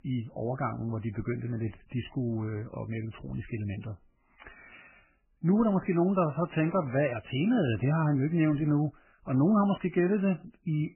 i overgangen, hvor de begyndte med lidt disco og mere elektroniske elementer. Nu er der måske nogen, der så tænker, hvad er temaet? Det har han jo ikke nævnt endnu. Og nogen har måske gættet det. I